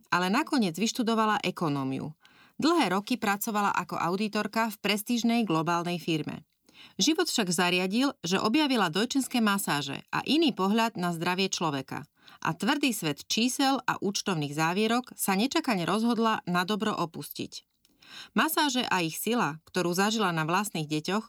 ale nakoniec vyštudovala ekonómiu. Dlhé roky pracovala ako auditorka v prestížnej globálnej firme. Život však zariadil, že objavila dojčinské masáže a iný pohľad na zdravie človeka a tvrdý svet čísel a účtovných závierok sa nečakane rozhodla na dobro opustiť. Masáže a ich sila, ktorú zažila na vlastných